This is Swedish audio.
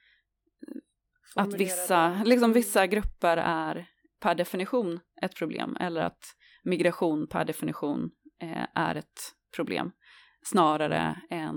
att vissa, liksom vissa grupper är per definition ett problem eller att migration per definition är ett problem snarare